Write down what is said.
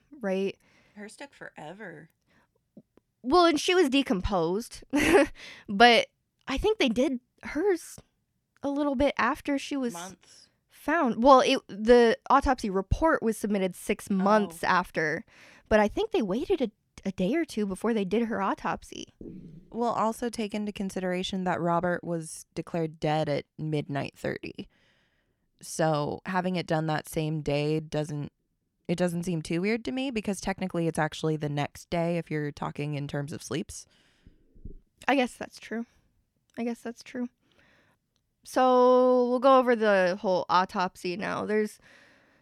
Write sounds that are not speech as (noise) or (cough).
right her stuck forever well, and she was decomposed, (laughs) but I think they did hers a little bit after she was months. found. Well, it, the autopsy report was submitted six months oh. after, but I think they waited a, a day or two before they did her autopsy. We'll also take into consideration that Robert was declared dead at midnight 30. So having it done that same day doesn't. It doesn't seem too weird to me because technically it's actually the next day if you're talking in terms of sleeps. I guess that's true. I guess that's true. So, we'll go over the whole autopsy now. There's